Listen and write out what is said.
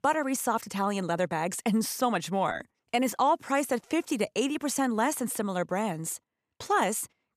buttery soft Italian leather bags, and so much more. And is all priced at 50 to 80% less than similar brands. Plus,